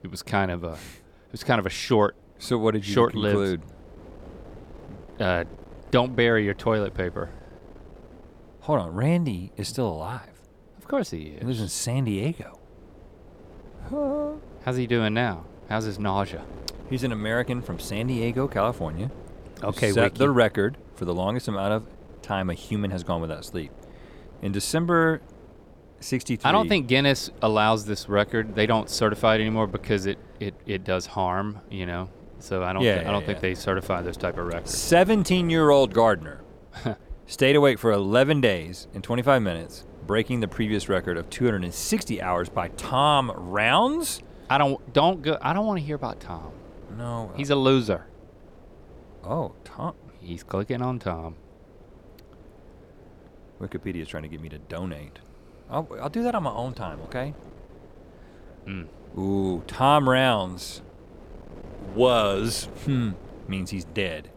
It was kind of a, it was kind of a short. So what did you conclude? include? Uh, don't bury your toilet paper. Hold on, Randy is still alive. Of course he is. He lives in San Diego. How's he doing now? How's his nausea? He's an American from San Diego, California. Okay. Set we keep... the record for the longest amount of time a human has gone without sleep. In December 63. I don't think Guinness allows this record. They don't certify it anymore because it, it, it does harm, you know. So I don't, yeah, th- yeah, I don't yeah. think they certify this type of record. Seventeen year old Gardner stayed awake for eleven days and twenty five minutes, breaking the previous record of two hundred and sixty hours by Tom Rounds. I don't, don't go, I don't want to hear about Tom. No, he's uh, a loser. Oh, Tom! He's clicking on Tom. Wikipedia is trying to get me to donate. I'll, I'll do that on my own time. Okay. Mm. Ooh, Tom Rounds was hmm, means he's dead.